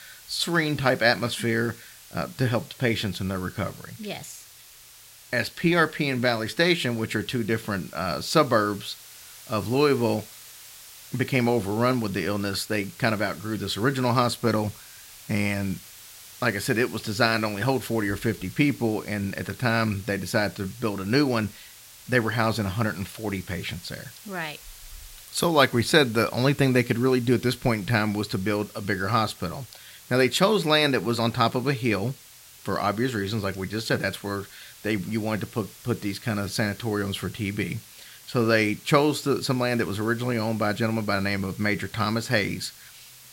serene type atmosphere uh, to help the patients in their recovery. Yes. As PRP and Valley Station, which are two different uh, suburbs of Louisville, became overrun with the illness, they kind of outgrew this original hospital. And like I said, it was designed to only hold forty or fifty people. And at the time they decided to build a new one, they were housing 140 patients there. Right. So like we said, the only thing they could really do at this point in time was to build a bigger hospital. Now they chose land that was on top of a hill for obvious reasons. Like we just said, that's where they you wanted to put put these kind of sanatoriums for TB. So they chose the, some land that was originally owned by a gentleman by the name of Major Thomas Hayes.